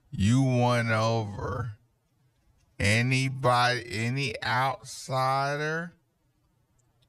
you went over anybody any outsider